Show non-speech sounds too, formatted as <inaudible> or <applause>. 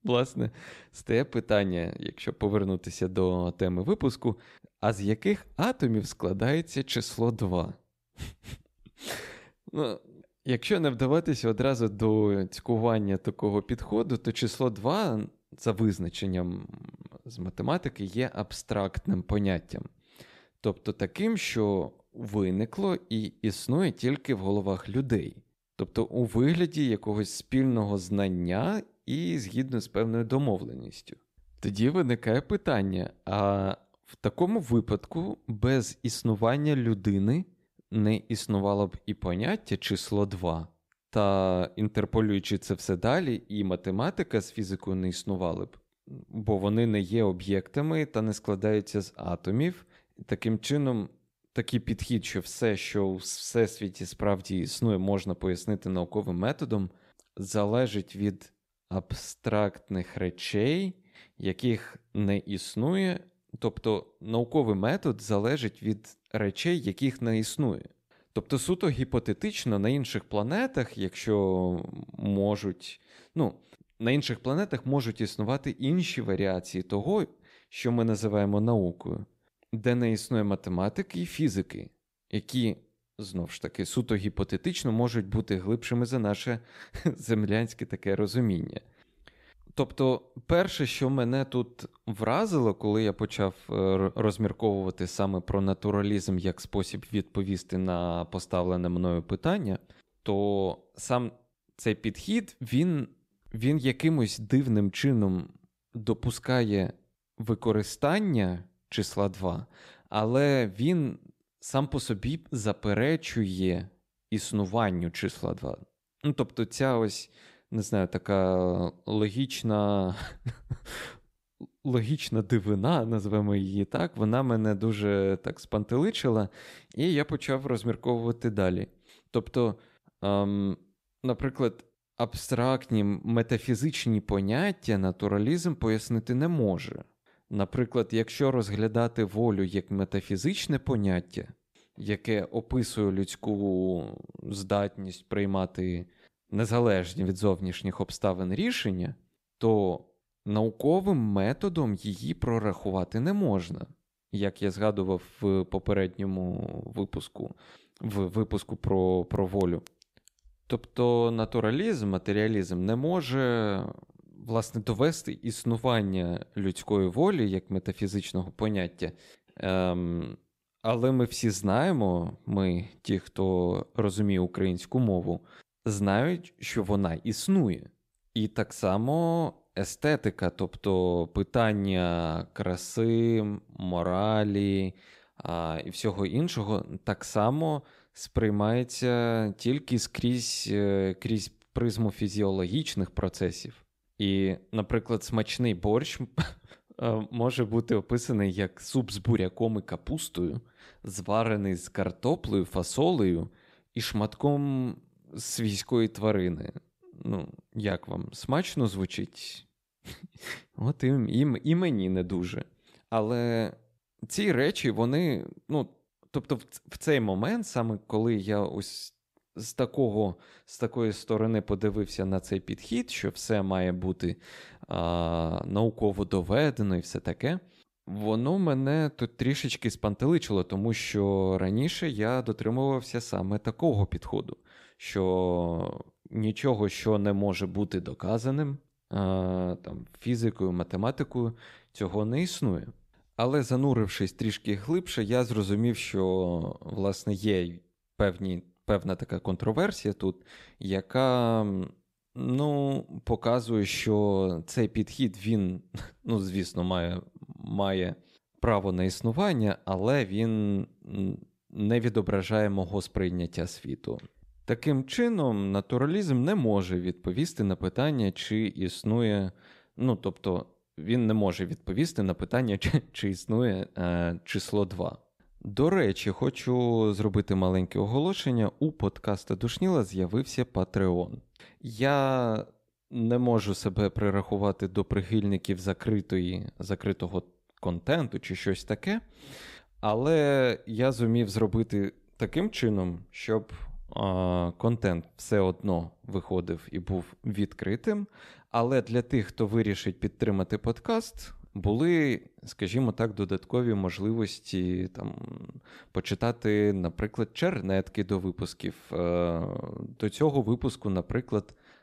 власне, стає питання, якщо повернутися до теми випуску, а з яких атомів складається число 2? Ну, Якщо не вдаватися одразу до цькування такого підходу, то число 2 за визначенням з математики є абстрактним поняттям. Тобто таким, що виникло і існує тільки в головах людей, тобто у вигляді якогось спільного знання і згідно з певною домовленістю. Тоді виникає питання, а в такому випадку без існування людини? Не існувало б і поняття число 2, та інтерполюючи це все далі, і математика з фізикою не існувало б, бо вони не є об'єктами та не складаються з атомів. Таким чином, такий підхід, що все, що у Всесвіті справді існує, можна пояснити науковим методом, залежить від абстрактних речей, яких не існує. Тобто науковий метод залежить від речей, яких не існує. Тобто, суто гіпотетично на інших планетах, якщо можуть, ну, на інших планетах можуть існувати інші варіації того, що ми називаємо наукою, де не існує математики і фізики, які знову ж таки суто гіпотетично можуть бути глибшими за наше землянське таке розуміння. Тобто, перше, що мене тут вразило, коли я почав розмірковувати саме про натуралізм як спосіб відповісти на поставлене мною питання, то сам цей підхід, він, він якимось дивним чином допускає використання числа 2, але він сам по собі заперечує існуванню числа 2. Тобто, ця ось. Не знаю, така логічна <laughs> логічна дивина, назвемо її, так вона мене дуже так спантеличила, і я почав розмірковувати далі. Тобто, ем, наприклад, абстрактні метафізичні поняття натуралізм пояснити не може. Наприклад, якщо розглядати волю як метафізичне поняття, яке описує людську здатність приймати Незалежні від зовнішніх обставин рішення, то науковим методом її прорахувати не можна, як я згадував в попередньому випуску в випуску про, про волю. Тобто натуралізм, матеріалізм, не може власне довести існування людської волі як метафізичного поняття. Ем, але ми всі знаємо, ми, ті, хто розуміє українську мову, Знають, що вона існує. І так само естетика, тобто питання краси, моралі а, і всього іншого, так само сприймається тільки скрізь, е, крізь призму фізіологічних процесів. І, наприклад, смачний борщ може бути описаний як суп з буряком і капустою, зварений з картоплею, фасолею і шматком. З військової тварини, ну, як вам смачно звучить? От і мені не дуже. Але ці речі, вони, ну, тобто, в цей момент, саме коли я ось з такої сторони подивився на цей підхід, що все має бути науково доведено і все таке. Воно мене тут трішечки спантеличило, тому що раніше я дотримувався саме такого підходу, що нічого, що не може бути доказаним, а, там, фізикою, математикою цього не існує. Але, занурившись трішки глибше, я зрозумів, що власне є певні, певна така контроверсія тут, яка Ну, показує, що цей підхід він, ну, звісно, має, має право на існування, але він не відображає мого сприйняття світу. Таким чином, натуралізм не може відповісти на питання, чи існує. Ну, тобто, він не може відповісти на питання, чи, чи існує е, число «2». До речі, хочу зробити маленьке оголошення: у подкаста Душніла з'явився Patreon. Я не можу себе прирахувати до прихильників закритого контенту чи щось таке, але я зумів зробити таким чином, щоб а, контент все одно виходив і був відкритим. Але для тих, хто вирішить підтримати подкаст. Були, скажімо так, додаткові можливості там, почитати, наприклад, чернетки до випусків. До цього випуску, наприклад,